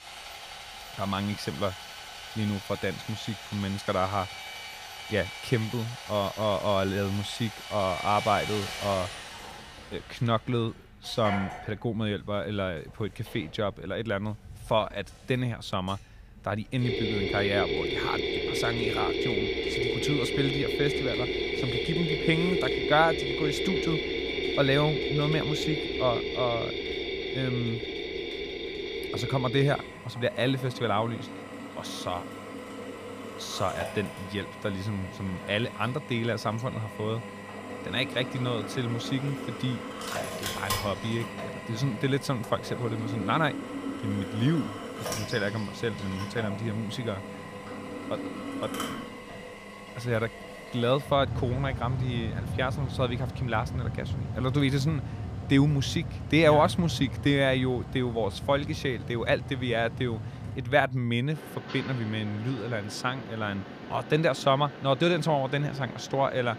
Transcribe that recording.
der er mange eksempler lige nu fra dansk musik på mennesker der har Ja, kæmpet og, og, og lavet musik og arbejdet og knoklet som pædagogmedhjælper eller på et caféjob eller et eller andet, for at denne her sommer, der har de endelig bygget en karriere, hvor de har et par sange i radioen, så de kunne tage ud og spille de her festivaler, som kan give dem de penge, der kan gøre, at de kan gå i studiet og lave noget mere musik. Og, og, øhm, og så kommer det her, og så bliver alle festivaler aflyst, og så så er den hjælp, der ligesom som alle andre dele af samfundet har fået, den er ikke rigtig noget til musikken, fordi men det er jo bare en hobby. Ikke? Eller, det, er sådan, det er lidt sådan, folk ser på det med sådan, nej, nej, det er mit liv. Og nu taler jeg ikke om mig selv, men nu taler jeg om de her musikere. Og, og altså, jeg er da glad for, at corona ikke ramte i 70'erne, så havde vi ikke haft Kim Larsen eller Gasolin. Eller du ved, det er sådan, det er jo musik. Det er ja. jo også musik. Det er jo, det er jo vores folkesjæl. Det er jo alt det, vi er. Det er jo, et hvert minde forbinder vi med en lyd eller en sang, eller en, åh, den der sommer, når det var den sommer, hvor den her sang var stor, eller,